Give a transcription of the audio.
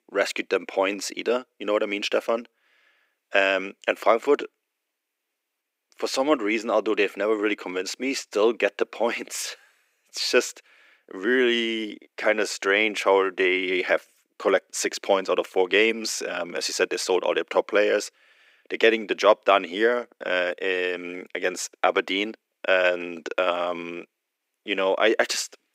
rescued them points either. You know what I mean, Stefan? Um, and Frankfurt, for some odd reason, although they've never really convinced me, still get the points. It's just really kind of strange how they have. Collect six points out of four games. Um, as you said, they sold all their top players. They're getting the job done here uh, in, against Aberdeen. And, um, you know, I, I just,